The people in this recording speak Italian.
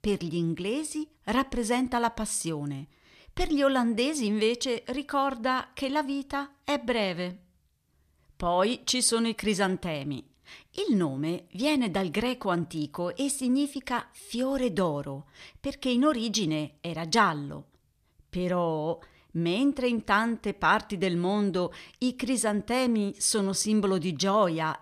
Per gli inglesi rappresenta la passione, per gli olandesi invece ricorda che la vita è breve. Poi ci sono i crisantemi. Il nome viene dal greco antico e significa fiore d'oro, perché in origine era giallo. Però, mentre in tante parti del mondo i crisantemi sono simbolo di gioia